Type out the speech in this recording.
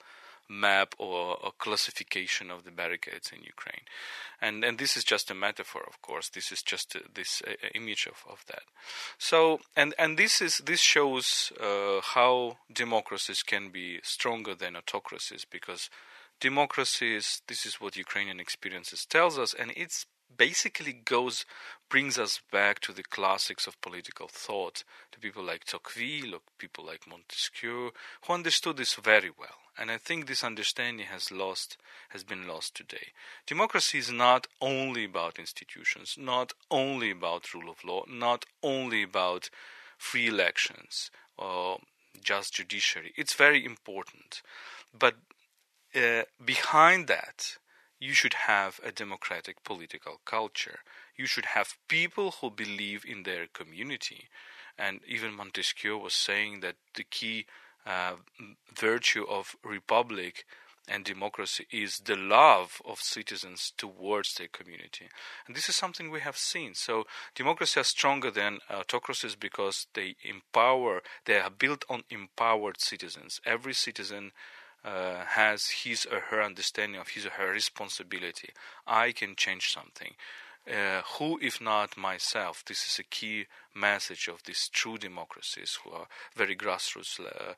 map or a classification of the barricades in Ukraine. And and this is just a metaphor, of course. This is just a, this a, a image of, of that. So and, and this is this shows uh, how democracies can be stronger than autocracies because democracies. This is what Ukrainian experiences tells us, and it basically goes brings us back to the classics of political thought, to people like Tocqueville, people like Montesquieu, who understood this very well. And I think this understanding has lost. Has been lost today. Democracy is not only about institutions, not only about rule of law, not only about free elections or just judiciary. It's very important. But uh, behind that, you should have a democratic political culture. You should have people who believe in their community. And even Montesquieu was saying that the key uh, virtue of republic and democracy is the love of citizens towards their community and this is something we have seen so democracy is stronger than autocracies because they empower they are built on empowered citizens every citizen uh, has his or her understanding of his or her responsibility i can change something uh, who if not myself this is a key message of these true democracies who are very grassroots uh,